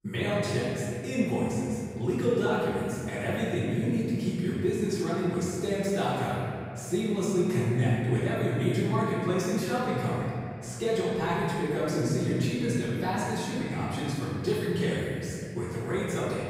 Mail checks, invoices, legal documents, and everything you need to keep your business running with Stamps.com. Seamlessly connect with every major marketplace and shopping cart. Schedule package pickups and see your cheapest and fastest shipping options from different carriers, with rates up to